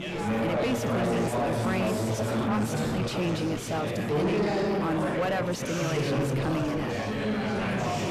and it basically means that your brain is constantly changing itself depending on whatever stimulation is coming in at it